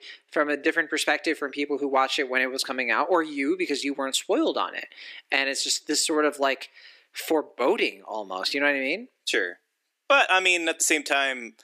from a different perspective from people who watched it when it was coming out or you because you weren't spoiled on it and it's just this sort of like foreboding almost you know what i mean sure but i mean at the same time